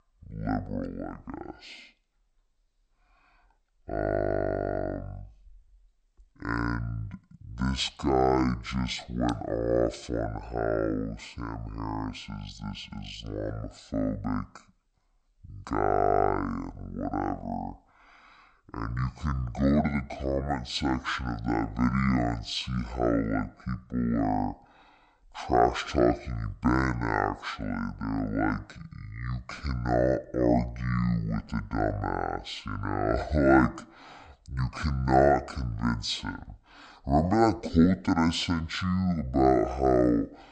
liberal, I guess. Um and this guy just went off on how Sam Harris is this islamophobic guy and whatever and you can go to the comment section of that video and see how like people are trash talking Ben actually they're like you cannot argue with a dumbass you know like you cannot convince him remember that quote that i sent you about how